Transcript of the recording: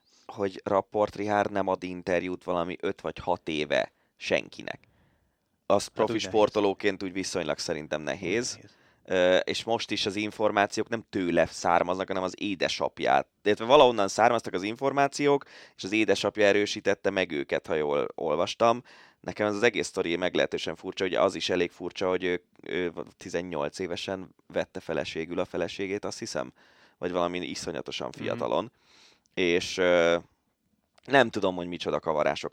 hogy Raportriár nem ad interjút valami 5 vagy 6 éve senkinek. Az profi hát úgy sportolóként nehéz. úgy viszonylag szerintem nehéz. nehéz. Ö, és most is az információk nem tőle származnak, hanem az édesapját. De valahonnan származtak az információk, és az édesapja erősítette meg őket, ha jól olvastam. Nekem ez az egész történet meglehetősen furcsa, hogy az is elég furcsa, hogy ő, ő 18 évesen vette feleségül a feleségét, azt hiszem. Vagy valami iszonyatosan fiatalon. Mm-hmm és ö, nem tudom, hogy micsoda kavarások